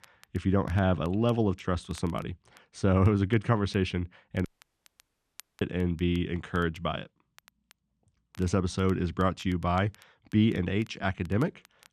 if you don't have a level of trust with somebody. So it was a good conversation and it and be encouraged by it. This episode is brought to you by B&H Academic.